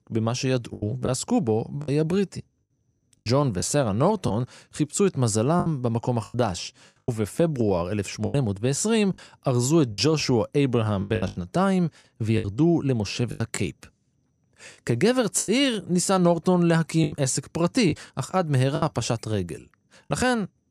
במה שידעו ועסקו בו באי הבריטי. ג'ון וסרה נורטון חיפשו את מזלם במקום החדש, ובפברואר 1820 ארזו את ג'ושוע איברהם בן השנתיים וירדו למושבת הקייפ. כגבר צעיר ניסה נורטון להקים עסק פרטי, אך עד מהרה פשט רגל. לכן